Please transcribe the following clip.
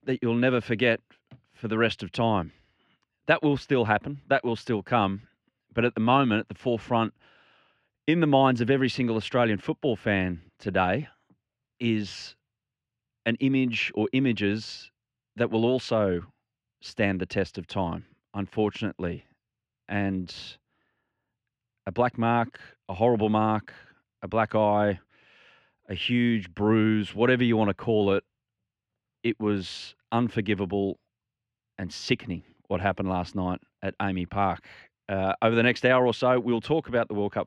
that you'll never forget for the rest of time. That will still happen, that will still come. but at the moment at the forefront, in the minds of every single Australian football fan today is an image or images that will also stand the test of time, unfortunately. And a black mark, a horrible mark, a black eye, a huge bruise, whatever you want to call it, it was unforgivable and sickening what happened last night at Amy Park. Uh, over the next hour or so we'll talk about the World Cup